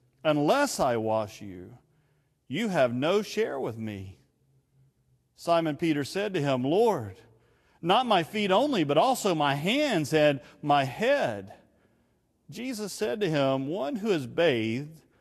Unless I wash you, you have no share with me. Simon Peter said to him, Lord, not my feet only, but also my hands and my head. Jesus said to him, One who is bathed